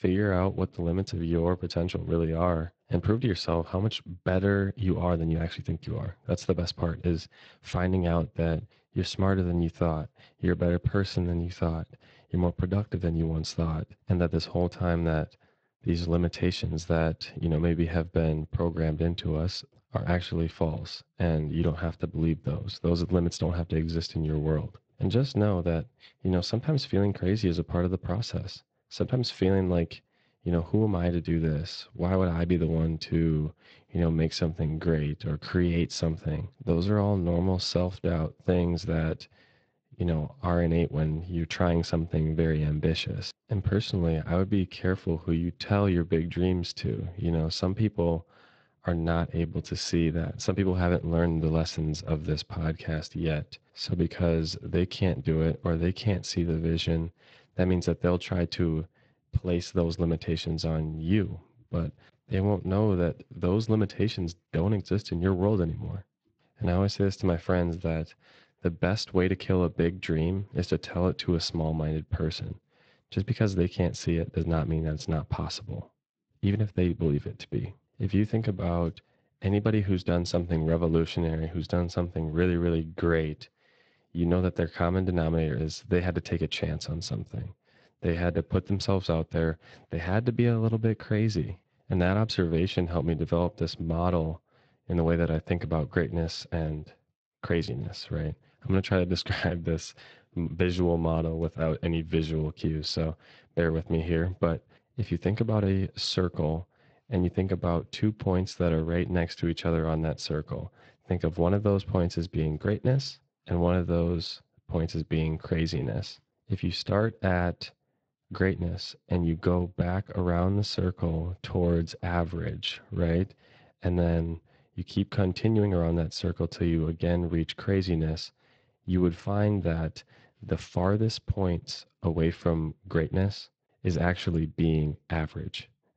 out what the limits of your potential really are and prove to yourself how much better you are than you actually think you are that's the best part is finding out that you're smarter than you thought you're a better person than you thought you're more productive than you once thought and that this whole time that these limitations that, you know, maybe have been programmed into us are actually false. And you don't have to believe those. Those limits don't have to exist in your world. And just know that, you know, sometimes feeling crazy is a part of the process. Sometimes feeling like, you know, who am I to do this? Why would I be the one to, you know, make something great or create something? Those are all normal self doubt things that. You know, are innate when you're trying something very ambitious. And personally, I would be careful who you tell your big dreams to. You know, some people are not able to see that. Some people haven't learned the lessons of this podcast yet. So, because they can't do it or they can't see the vision, that means that they'll try to place those limitations on you, but they won't know that those limitations don't exist in your world anymore. And I always say this to my friends that. The best way to kill a big dream is to tell it to a small minded person. Just because they can't see it does not mean that it's not possible, even if they believe it to be. If you think about anybody who's done something revolutionary, who's done something really, really great, you know that their common denominator is they had to take a chance on something. They had to put themselves out there. They had to be a little bit crazy. And that observation helped me develop this model in the way that I think about greatness and craziness, right? I'm gonna to try to describe this visual model without any visual cues. So bear with me here. But if you think about a circle and you think about two points that are right next to each other on that circle, think of one of those points as being greatness and one of those points as being craziness. If you start at greatness and you go back around the circle towards average, right? And then you keep continuing around that circle till you again reach craziness. You would find that the farthest points away from greatness is actually being average.